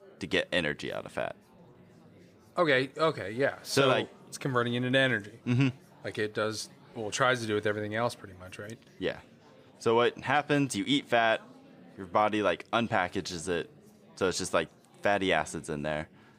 to get energy out of fat. Okay. Okay. Yeah. So, so like, it's converting it into energy. hmm. Like, it does. Well, it tries to do with everything else pretty much, right? Yeah. So, what happens, you eat fat, your body like unpackages it. So, it's just like fatty acids in there.